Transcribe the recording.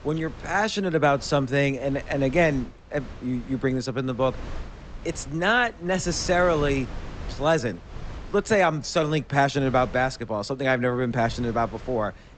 when you're passionate about something, and, and again, you, you bring this up in the book, it's not necessarily pleasant. Let's say I'm suddenly passionate about basketball, something I've never been passionate about before,